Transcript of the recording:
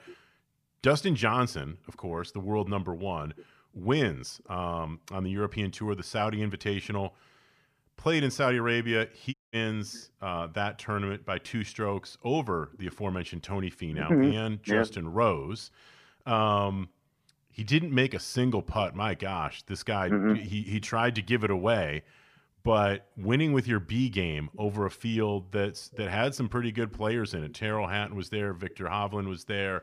Dustin Johnson, of course, the world number one. Wins um, on the European Tour, the Saudi Invitational, played in Saudi Arabia. He wins uh, that tournament by two strokes over the aforementioned Tony Finau mm-hmm. and Justin yeah. Rose. Um, he didn't make a single putt. My gosh, this guy! Mm-hmm. He he tried to give it away, but winning with your B game over a field that's that had some pretty good players in it. Terrell Hatton was there. Victor Hovland was there.